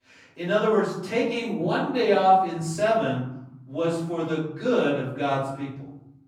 In other words, taking one day off in 7 was for the good of God's people.